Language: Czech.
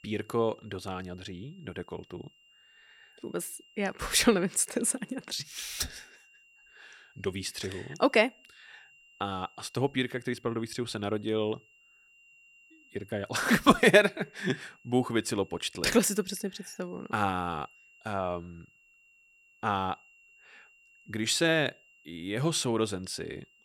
pírko do záňadří, do dekoltu. Vůbec já pošel nevím, co to je a tři. Do výstřihu. Ok. A z toho pírka, který spadl do výstřihu, se narodil Jirka Lachmeyer. Bůh vycilo počtli. Takhle si to přesně No. A, um, a když se jeho sourozenci,